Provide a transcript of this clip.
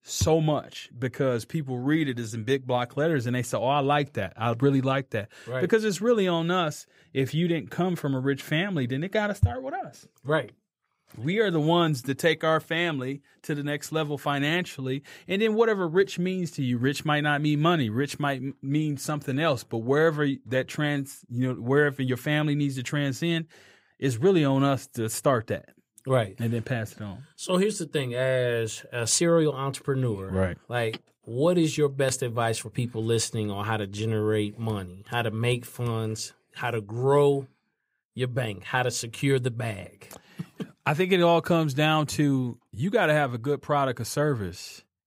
so much because people read it as in big block letters and they say, Oh, I like that. I really like that. Right. Because it's really on us. If you didn't come from a rich family, then it got to start with us. Right. We are the ones to take our family to the next level financially, and then whatever rich means to you, rich might not mean money, rich might mean something else, but wherever that trans you know wherever your family needs to transcend it's really on us to start that right and then pass it on so here's the thing as a serial entrepreneur right like what is your best advice for people listening on how to generate money, how to make funds, how to grow your bank, how to secure the bag? I think it all comes down to you got to have a good product or service.